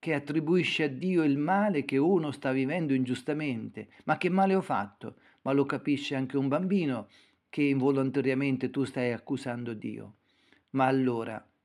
che attribuisce a Dio il male che uno sta vivendo ingiustamente. Ma che male ho fatto? Ma lo capisce anche un bambino che involontariamente tu stai accusando Dio. Ma allora,